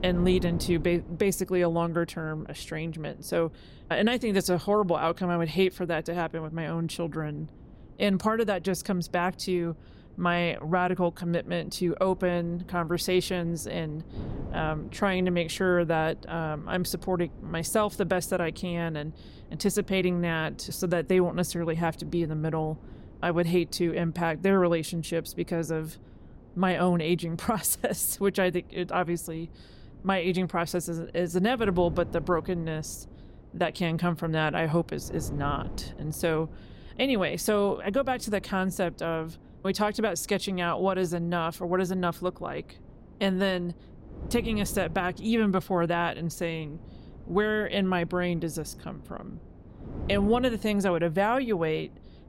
and lead into ba- basically a longer term estrangement. So, and I think that's a horrible outcome. I would hate for that to happen with my own children, and part of that just comes back to my radical commitment to open conversations and um, trying to make sure that um, I'm supporting myself the best that I can and anticipating that so that they won't necessarily have to be in the middle. I would hate to impact their relationships because of my own aging process, which I think it obviously my aging process is is inevitable. But the brokenness that can come from that, I hope is is not. And so, anyway, so I go back to the concept of. We talked about sketching out what is enough or what does enough look like? And then taking a step back even before that and saying, where in my brain does this come from? And one of the things I would evaluate